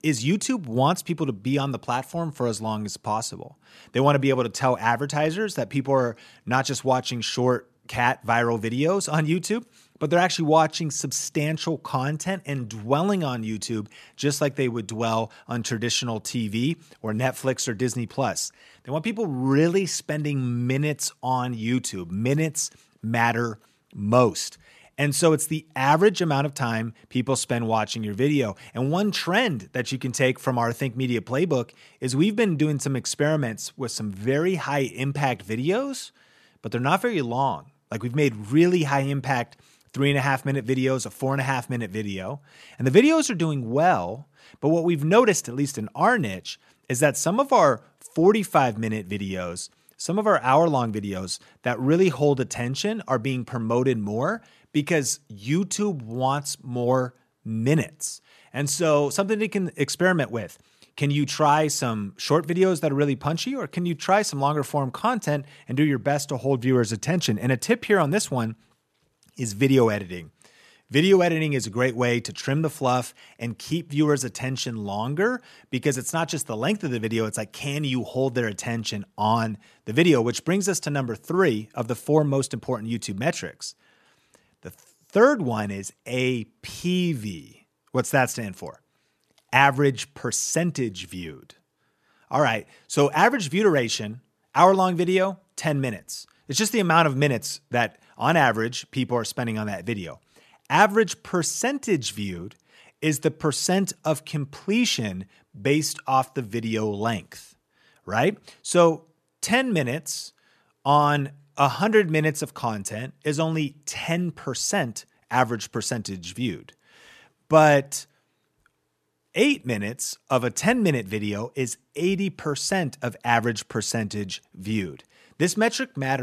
is YouTube wants people to be on the platform for as long as possible. They want to be able to tell advertisers that people are not just watching short cat viral videos on YouTube but they're actually watching substantial content and dwelling on YouTube just like they would dwell on traditional TV or Netflix or Disney Plus. They want people really spending minutes on YouTube. Minutes matter most. And so it's the average amount of time people spend watching your video. And one trend that you can take from our Think Media playbook is we've been doing some experiments with some very high impact videos, but they're not very long. Like we've made really high impact Three and a half minute videos, a four and a half minute video, and the videos are doing well. But what we've noticed, at least in our niche, is that some of our forty-five minute videos, some of our hour-long videos that really hold attention, are being promoted more because YouTube wants more minutes. And so, something to can experiment with: can you try some short videos that are really punchy, or can you try some longer-form content and do your best to hold viewers' attention? And a tip here on this one. Is video editing. Video editing is a great way to trim the fluff and keep viewers' attention longer because it's not just the length of the video, it's like, can you hold their attention on the video? Which brings us to number three of the four most important YouTube metrics. The third one is APV. What's that stand for? Average percentage viewed. All right, so average view duration hour long video, 10 minutes. It's just the amount of minutes that on average people are spending on that video. Average percentage viewed is the percent of completion based off the video length, right? So 10 minutes on 100 minutes of content is only 10% average percentage viewed. But eight minutes of a 10 minute video is 80% of average percentage viewed. This metric